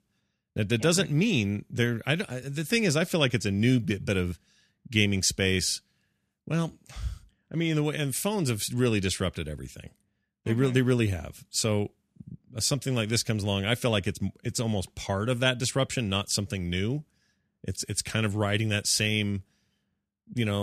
that doesn't mean there i the thing is i feel like it's a new bit, bit of gaming space well i mean the way and phones have really disrupted everything they, okay. really, they really have so something like this comes along i feel like it's it's almost part of that disruption not something new it's it's kind of riding that same you